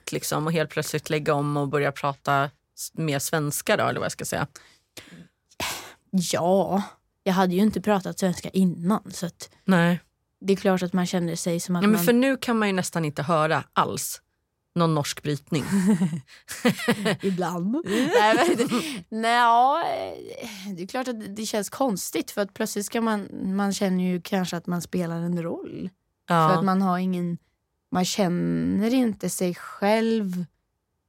liksom, och helt plötsligt lägga om och börja prata mer svenska? då eller vad jag ska jag säga? Ja, jag hade ju inte pratat svenska innan så att Nej. det är klart att man känner sig som att... Ja, men man... För nu kan man ju nästan inte höra alls någon norsk brytning. Ibland. Nej, det... Nej det är klart att det känns konstigt för att plötsligt kan man... man, känner ju kanske att man spelar en roll. Ja. För att man har ingen, man känner inte sig själv